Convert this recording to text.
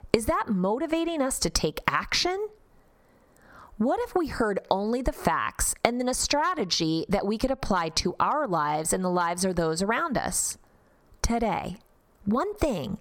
Is that motivating us to take action? what if we heard only the facts and then a strategy that we could apply to our lives and the lives of those around us? today, one thing